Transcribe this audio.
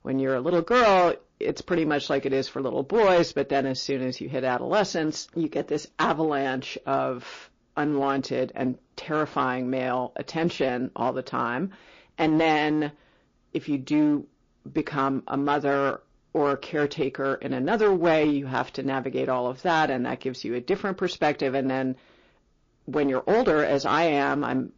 when you're a little girl, it's pretty much like it is for little boys. But then, as soon as you hit adolescence, you get this avalanche of unwanted and terrifying male attention all the time. And then, if you do become a mother, or a caretaker in another way you have to navigate all of that and that gives you a different perspective and then when you're older as i am i'm